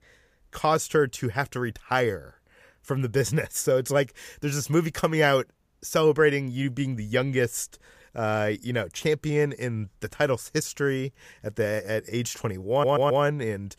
caused her to have to retire from the business so it's like there's this movie coming out celebrating you being the youngest uh, you know champion in the title's history at the at age 21 and